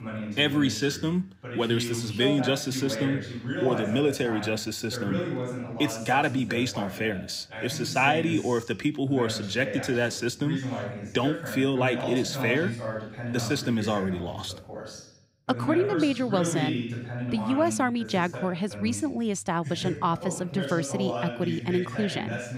every system whether it's the civilian justice system or the military justice system it's got to be based on fairness if society or if the people who are subjected to that system don't feel like it is fair the system is already lost According to Major Wilson, the US Army JAG Corps has recently established an Office of Diversity, Equity, and Inclusion.